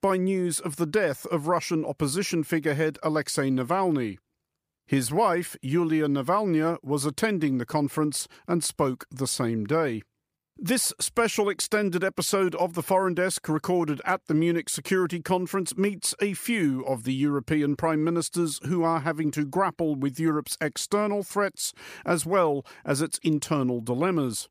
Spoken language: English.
by news of the death of Russian opposition figurehead Alexei Navalny. His wife Yulia Navalny was attending the conference and spoke the same day. This special extended episode of the Foreign Desk, recorded at the Munich Security Conference, meets a few of the European prime ministers who are having to grapple with Europe's external threats as well as its internal dilemmas.